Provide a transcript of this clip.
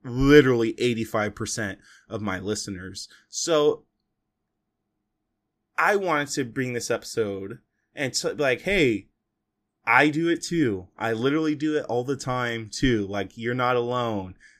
literally 85% of my listeners. So I wanted to bring this episode and t- like, Hey, I do it too. I literally do it all the time too. Like you're not alone.